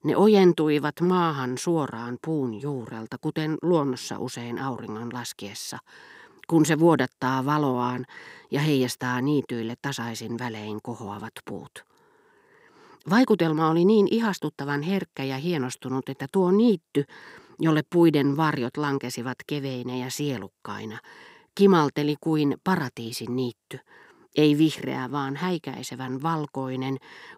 Ne ojentuivat maahan suoraan puun juurelta, kuten luonnossa usein auringon laskiessa, kun se vuodattaa valoaan ja heijastaa niityille tasaisin välein kohoavat puut. Vaikutelma oli niin ihastuttavan herkkä ja hienostunut, että tuo niitty, jolle puiden varjot lankesivat keveinä ja sielukkaina, kimalteli kuin paratiisin niitty. Ei vihreää vaan häikäisevän valkoinen,